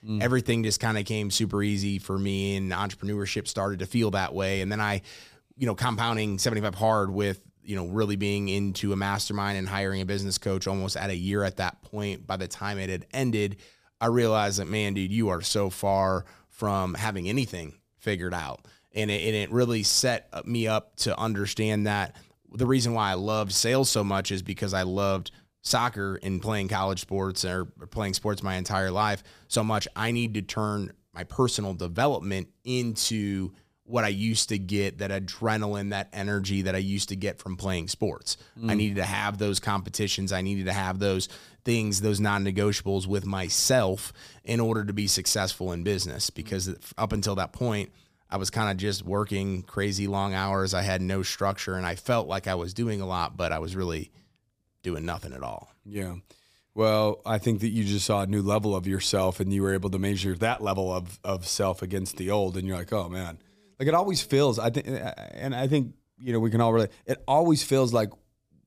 Mm. Everything just kind of came super easy for me, and entrepreneurship started to feel that way. And then I, you know, compounding 75 hard with, you know, really being into a mastermind and hiring a business coach almost at a year at that point by the time it had ended, I realized that, man, dude, you are so far from having anything figured out. And it really set me up to understand that the reason why I loved sales so much is because I loved soccer and playing college sports or playing sports my entire life so much. I need to turn my personal development into what I used to get that adrenaline, that energy that I used to get from playing sports. Mm-hmm. I needed to have those competitions. I needed to have those things, those non negotiables with myself in order to be successful in business. Because up until that point, I was kind of just working crazy long hours. I had no structure and I felt like I was doing a lot, but I was really doing nothing at all. Yeah. Well, I think that you just saw a new level of yourself and you were able to measure that level of, of self against the old. And you're like, oh, man. Like it always feels, I think, and I think, you know, we can all really, it always feels like